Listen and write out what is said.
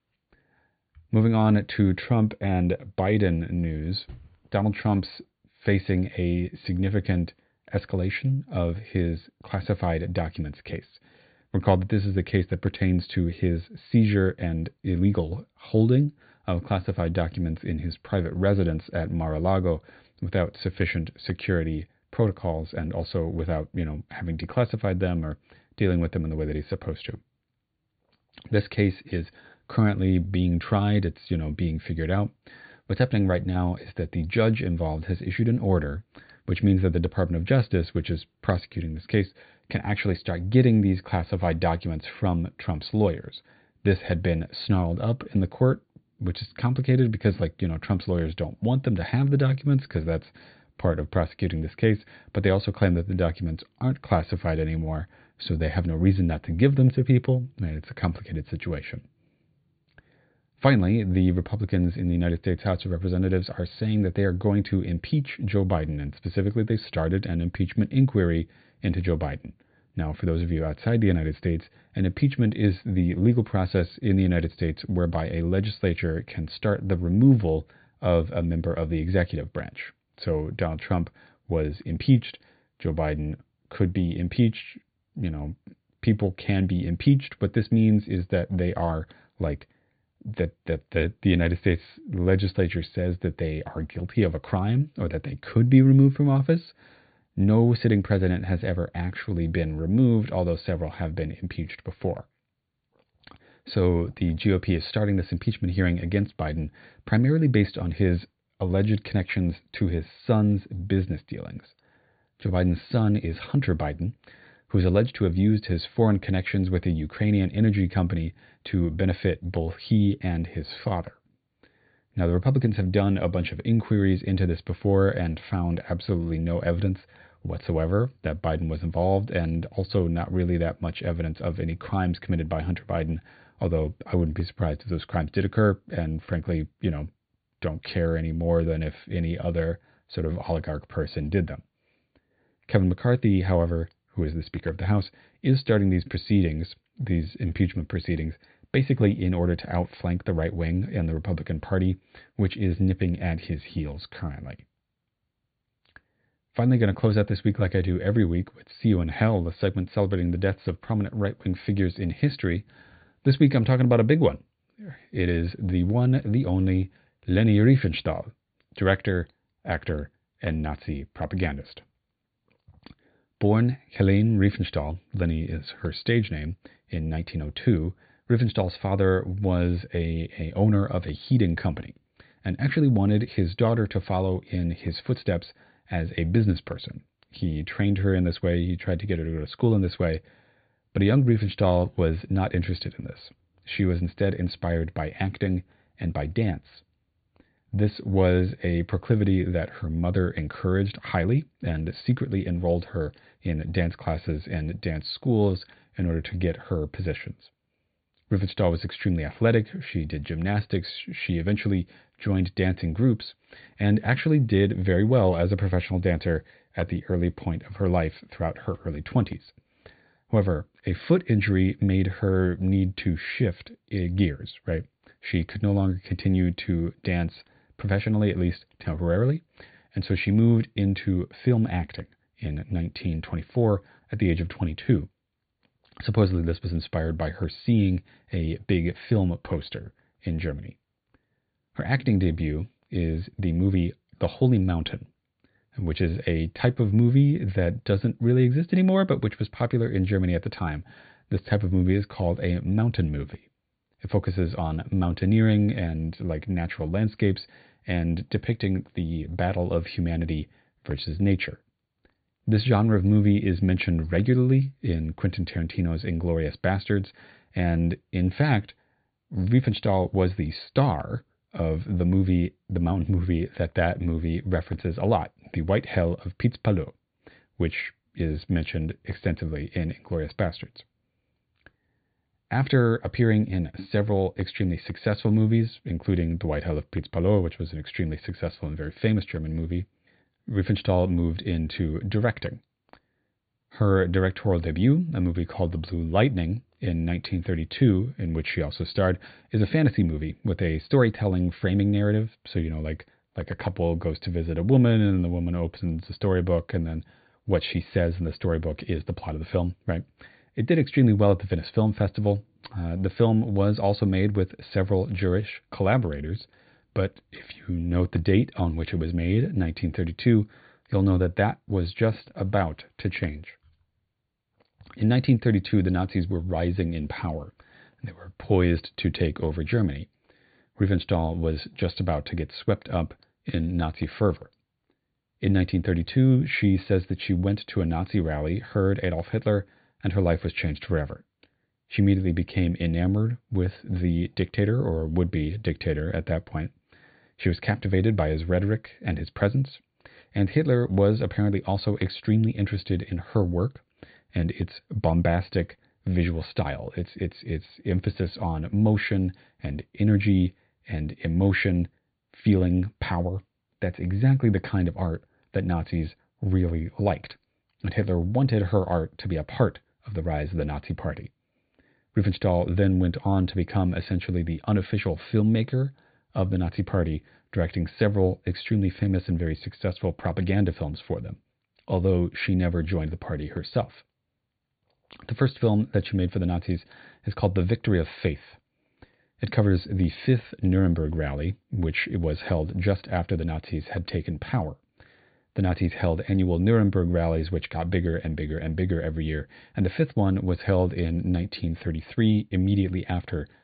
Moving on to Trump and Biden news, Donald Trump's facing a significant escalation of his classified documents case. Recall that this is a case that pertains to his seizure and illegal holding of classified documents in his private residence at Mar-a-Lago without sufficient security protocols and also without, you know, having declassified them or dealing with them in the way that he's supposed to. This case is currently being tried. It's, you know, being figured out. What's happening right now is that the judge involved has issued an order, which means that the Department of Justice, which is prosecuting this case can actually start getting these classified documents from Trump's lawyers. This had been snarled up in the court, which is complicated because like, you know, Trump's lawyers don't want them to have the documents because that's part of prosecuting this case, but they also claim that the documents aren't classified anymore, so they have no reason not to give them to people. I and mean, it's a complicated situation. Finally, the Republicans in the United States House of Representatives are saying that they are going to impeach Joe Biden. And specifically, they've started an impeachment inquiry into Joe Biden. Now, for those of you outside the United States, an impeachment is the legal process in the United States whereby a legislature can start the removal of a member of the executive branch. So Donald Trump was impeached, Joe Biden could be impeached. You know, people can be impeached. What this means is that they are like. That, that, that the United States legislature says that they are guilty of a crime or that they could be removed from office. No sitting president has ever actually been removed, although several have been impeached before. So the GOP is starting this impeachment hearing against Biden primarily based on his alleged connections to his son's business dealings. Joe Biden's son is Hunter Biden. Who's alleged to have used his foreign connections with a Ukrainian energy company to benefit both he and his father? Now, the Republicans have done a bunch of inquiries into this before and found absolutely no evidence whatsoever that Biden was involved, and also not really that much evidence of any crimes committed by Hunter Biden, although I wouldn't be surprised if those crimes did occur, and frankly, you know, don't care any more than if any other sort of oligarch person did them. Kevin McCarthy, however, who is the Speaker of the House, is starting these proceedings, these impeachment proceedings, basically in order to outflank the right wing and the Republican Party, which is nipping at his heels currently. Finally, going to close out this week like I do every week with See You in Hell, the segment celebrating the deaths of prominent right wing figures in history. This week, I'm talking about a big one. It is the one, the only Leni Riefenstahl, director, actor, and Nazi propagandist. Born Helene Riefenstahl, Lenny is her stage name, in 1902, Riefenstahl's father was a, a owner of a heating company, and actually wanted his daughter to follow in his footsteps as a business person. He trained her in this way, he tried to get her to go to school in this way. But a young Riefenstahl was not interested in this. She was instead inspired by acting and by dance. This was a proclivity that her mother encouraged highly and secretly enrolled her in dance classes and dance schools in order to get her positions. Dahl was extremely athletic. She did gymnastics. She eventually joined dancing groups and actually did very well as a professional dancer at the early point of her life throughout her early 20s. However, a foot injury made her need to shift gears, right? She could no longer continue to dance. Professionally, at least temporarily. And so she moved into film acting in 1924 at the age of 22. Supposedly, this was inspired by her seeing a big film poster in Germany. Her acting debut is the movie The Holy Mountain, which is a type of movie that doesn't really exist anymore, but which was popular in Germany at the time. This type of movie is called a mountain movie, it focuses on mountaineering and like natural landscapes. And depicting the battle of humanity versus nature, this genre of movie is mentioned regularly in Quentin Tarantino's Inglorious Bastards. And in fact, Riefenstahl was the star of the movie, the mountain movie that that movie references a lot, the White Hell of Piz Palo, which is mentioned extensively in Inglorious Bastards. After appearing in several extremely successful movies, including *The White Hell of Pritzpalo*, which was an extremely successful and very famous German movie, Riefenstahl moved into directing. Her directorial debut, a movie called *The Blue Lightning* in 1932, in which she also starred, is a fantasy movie with a storytelling framing narrative. So you know, like like a couple goes to visit a woman, and the woman opens a storybook, and then what she says in the storybook is the plot of the film, right? It did extremely well at the Venice Film Festival. Uh, the film was also made with several Jewish collaborators, but if you note the date on which it was made, 1932, you'll know that that was just about to change. In 1932, the Nazis were rising in power. And they were poised to take over Germany. Riefenstahl was just about to get swept up in Nazi fervor. In 1932, she says that she went to a Nazi rally, heard Adolf Hitler, and her life was changed forever. She immediately became enamored with the dictator or would be dictator at that point. She was captivated by his rhetoric and his presence. And Hitler was apparently also extremely interested in her work and its bombastic visual style, its, its, its emphasis on motion and energy and emotion, feeling, power. That's exactly the kind of art that Nazis really liked. And Hitler wanted her art to be a part of the rise of the nazi party riefenstahl then went on to become essentially the unofficial filmmaker of the nazi party directing several extremely famous and very successful propaganda films for them although she never joined the party herself the first film that she made for the nazis is called the victory of faith it covers the fifth nuremberg rally which was held just after the nazis had taken power the Nazis held annual Nuremberg rallies which got bigger and bigger and bigger every year, and the 5th one was held in 1933 immediately after